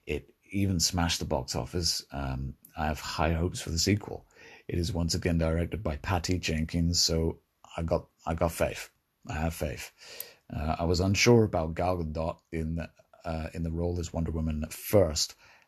it even smashed the box office um, i have high hopes for the sequel it is once again directed by patty jenkins so i got i got faith i have faith uh, i was unsure about gal gadot in, uh, in the role as wonder woman at first,